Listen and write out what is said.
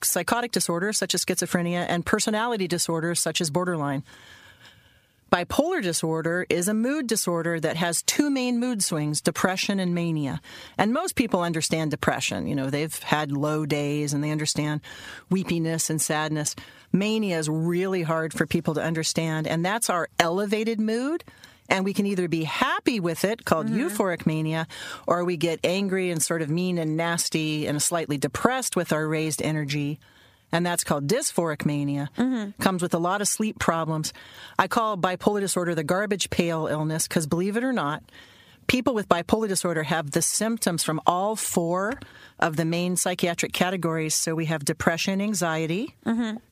psychotic disorders such as schizophrenia, and personality disorders such as borderline. Bipolar disorder is a mood disorder that has two main mood swings depression and mania. And most people understand depression. You know, they've had low days and they understand weepiness and sadness. Mania is really hard for people to understand. And that's our elevated mood. And we can either be happy with it, called mm-hmm. euphoric mania or we get angry and sort of mean and nasty and slightly depressed with our raised energy and that's called dysphoric mania mm-hmm. comes with a lot of sleep problems i call bipolar disorder the garbage pail illness because believe it or not people with bipolar disorder have the symptoms from all four of the main psychiatric categories so we have depression anxiety